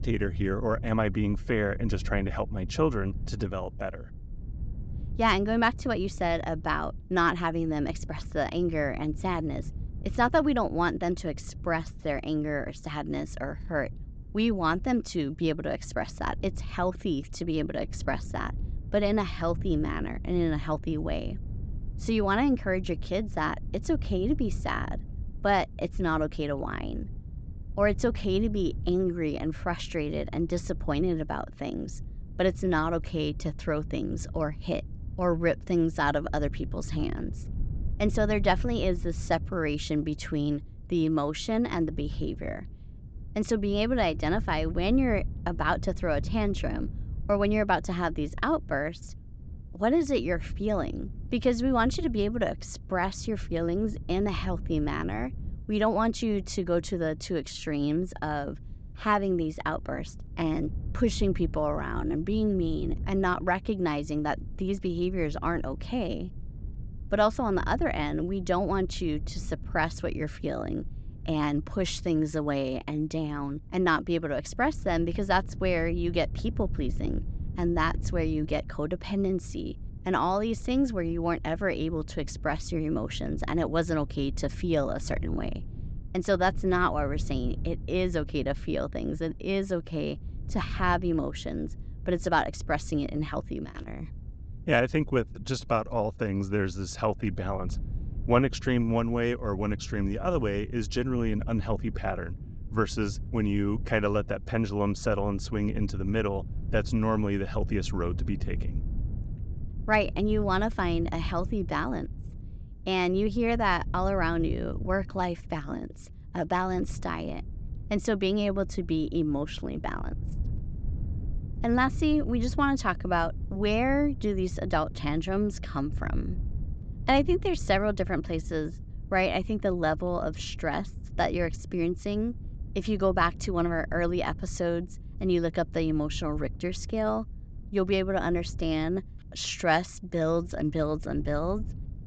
here or am I being fair and just trying to help my children to develop better? Yeah. And going back to what you said about not having them express the anger and sadness, it's not that we don't want them to express their anger or sadness or hurt. We want them to be able to express that. It's healthy to be able to express that, but in a healthy manner and in a healthy way. So, you want to encourage your kids that it's okay to be sad, but it's not okay to whine. Or it's okay to be angry and frustrated and disappointed about things, but it's not okay to throw things or hit or rip things out of other people's hands. And so, there definitely is this separation between the emotion and the behavior. And so, being able to identify when you're about to throw a tantrum or when you're about to have these outbursts, what is it you're feeling? Because we want you to be able to express your feelings in a healthy manner. We don't want you to go to the two extremes of having these outbursts and pushing people around and being mean and not recognizing that these behaviors aren't okay. But also, on the other end, we don't want you to suppress what you're feeling. And push things away and down and not be able to express them because that's where you get people pleasing and that's where you get codependency and all these things where you weren't ever able to express your emotions and it wasn't okay to feel a certain way. And so that's not why we're saying it is okay to feel things, it is okay to have emotions, but it's about expressing it in a healthy manner. Yeah, I think with just about all things, there's this healthy balance. One extreme one way or one extreme the other way is generally an unhealthy pattern, versus when you kind of let that pendulum settle and swing into the middle, that's normally the healthiest road to be taking. Right. And you want to find a healthy balance. And you hear that all around you work life balance, a balanced diet. And so being able to be emotionally balanced. And lastly, we just want to talk about where do these adult tantrums come from? And I think there's several different places, right? I think the level of stress that you're experiencing, if you go back to one of our early episodes and you look up the emotional Richter scale, you'll be able to understand stress builds and builds and builds